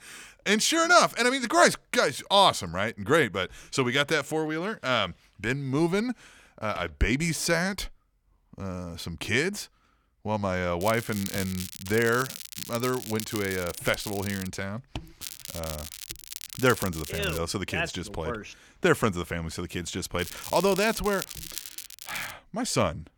And sure enough, and I mean the guys, guys, awesome, right? And Great, but so we got that four wheeler. Um, been moving. Uh, I babysat, uh, some kids while my uh, wife and, and their mother went to a uh, festival here in town. Uh. They're friends of the family, Ew, though, so the kids that's just the played. Worst. They're friends of the family, so the kids just played. Although that's where my